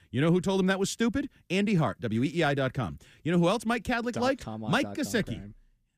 You know who told him that was stupid? Andy Hart, WEEI.com. You know who else Mike Cadlick liked? Watch. Mike Gasicki. Crime.